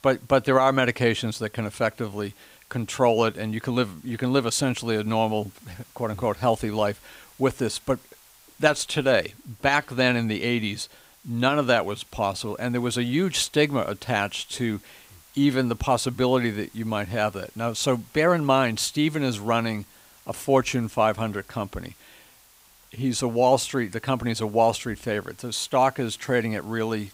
but, but there are medications that can effectively control it and you can live you can live essentially a normal quote unquote healthy life with this. But that's today. Back then in the eighties, none of that was possible. And there was a huge stigma attached to even the possibility that you might have that. Now so bear in mind Stephen is running a Fortune five hundred company. He's a Wall Street the company's a Wall Street favorite. The stock is trading at really